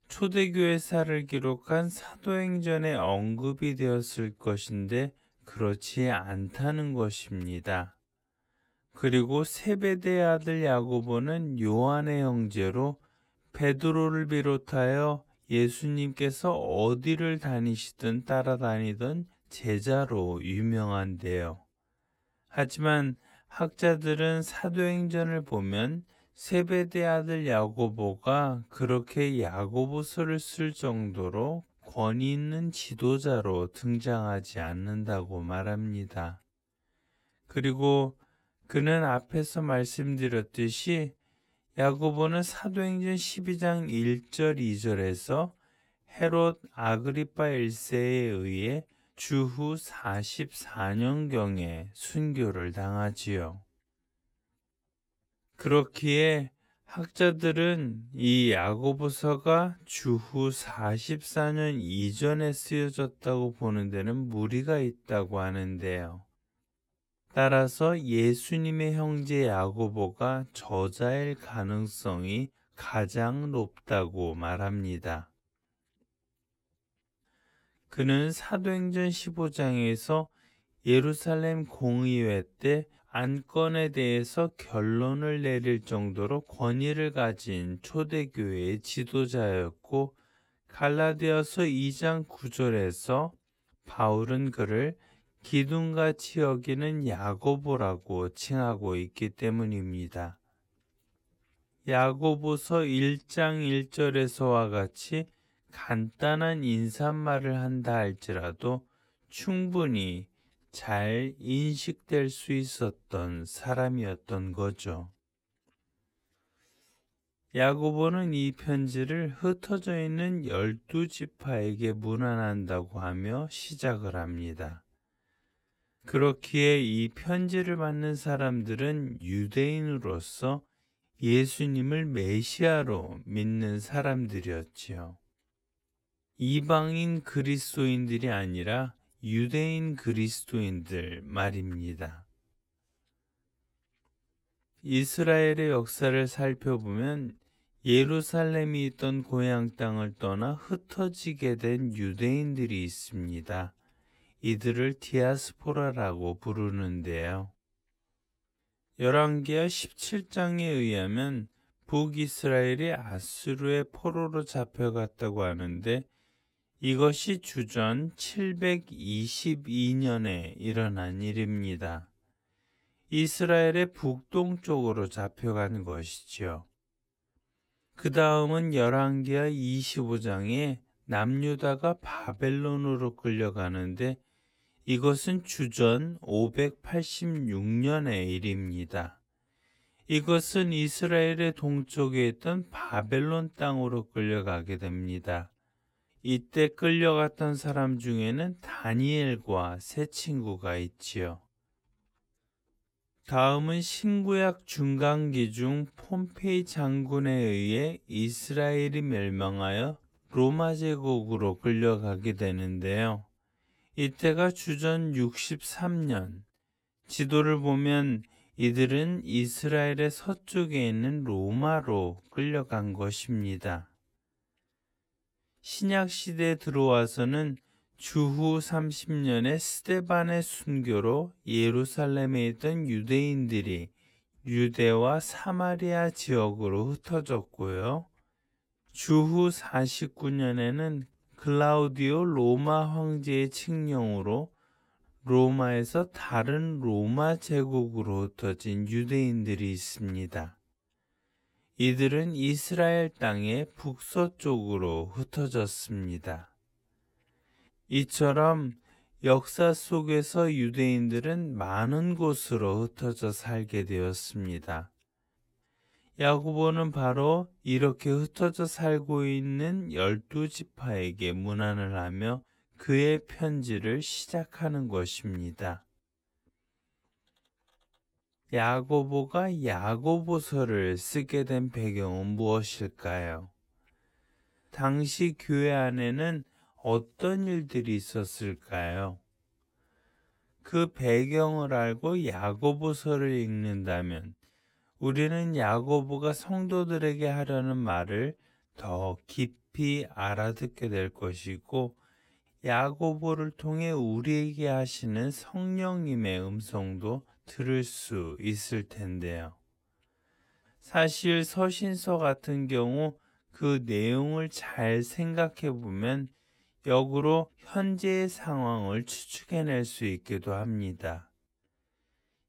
초대교회사를 기록한 사도행전에 언급이 되었을 것인데 그렇지 않다는 것입니다. 그리고 세배대 아들 야고보는 요한의 형제로 베드로를 비롯하여 예수님께서 어디를 다니시든 따라다니던 제자로 유명한데요. 하지만 학자들은 사도행전을 보면 세배대 아들 야고보가 그렇게 야고보서를 쓸 정도로 권위 있는 지도자로 등장하지 않는다고 말합니다. 그리고 그는 앞에서 말씀드렸듯이 야고보는 사도행전 12장 1절, 2절에서 헤롯 아그리파 1세에 의해 주후 44년경에 순교를 당하지요. 그렇기에 학자들은 이 야고보서가 주후 44년 이전에 쓰여졌다고 보는 데는 무리가 있다고 하는데요. 따라서 예수님의 형제 야고보가 저자일 가능성이 가장 높다고 말합니다. 그는 사도행전 15장에서 예루살렘 공의회 때 안건에 대해서 결론을 내릴 정도로 권위를 가진 초대교회 의 지도자였고 갈라디아서 2장 9절에서 바울은 그를 기둥같이 여기는 야고보라고 칭하고 있기 때문입니다. 야고보서 1장 1절에서와 같이 간단한 인사말을 한다 할지라도 충분히 잘 인식될 수 있었던 사람이었던 거죠. 야고보는 이 편지를 흩어져 있는 열두 지파에게 문안한다고 하며 시작을 합니다. 그렇기에 이 편지를 받는 사람들은 유대인으로서 예수님을 메시아로 믿는 사람들이었지요. 이방인 그리스도인들이 아니라 유대인 그리스도인들 말입니다. 이스라엘의 역사를 살펴보면 예루살렘이 있던 고향 땅을 떠나 흩어지게 된 유대인들이 있습니다. 이들을 디아스포라라고 부르는데요. 11개와 17장에 의하면 북이스라엘이 아수르에 포로로 잡혀갔다고 하는데 이것이 주전 722년에 일어난 일입니다. 이스라엘의 북동쪽으로 잡혀간 것이죠그 다음은 11기와 25장에 남유다가 바벨론으로 끌려가는데 이것은 주전 586년의 일입니다. 이것은 이스라엘의 동쪽에 있던 바벨론 땅으로 끌려가게 됩니다. 이때 끌려갔던 사람 중에는 다니엘과 세 친구가 있지요. 다음은 신구약 중간기 중 폼페이 장군에 의해 이스라엘이 멸망하여 로마 제국으로 끌려가게 되는데요. 이때가 주전 63년. 지도를 보면 이들은 이스라엘의 서쪽에 있는 로마로 끌려간 것입니다. 신약 시대 들어와서는 주후 30년에 스데반의 순교로 예루살렘에 있던 유대인들이 유대와 사마리아 지역으로 흩어졌고요. 주후 49년에는 클라우디오 로마 황제의 칙령으로 로마에서 다른 로마 제국으로 흩어진 유대인들이 있습니다. 이들은 이스라엘 땅의 북서쪽으로 흩어졌습니다. 이처럼 역사 속에서 유대인들은 많은 곳으로 흩어져 살게 되었습니다. 야고보는 바로 이렇게 흩어져 살고 있는 열두 지파에게 문안을 하며 그의 편지를 시작하는 것입니다. 야고보가 야고보서를 쓰게 된 배경은 무엇일까요? 당시 교회 안에는 어떤 일들이 있었을까요? 그 배경을 알고 야고보서를 읽는다면 우리는 야고보가 성도들에게 하려는 말을 더 깊이 알아듣게 될 것이고 야고보를 통해 우리에게 하시는 성령님의 음성도 들을 수 있을 텐데요. 사실 서신서 같은 경우 그 내용을 잘 생각해 보면 역으로 현재의 상황을 추측해낼 수 있기도 합니다.